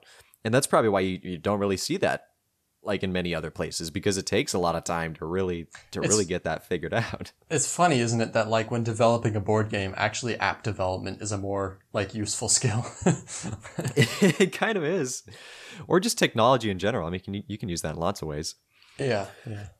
And that's probably why you, you don't really see that, like, in many other places, because it takes a lot of time to really to it's, really get that figured out. It's funny, isn't it, that like when developing a board game, actually app development is a more like useful skill. it kind of is, or just technology in general. I mean, you can, you can use that in lots of ways. Yeah. Yeah.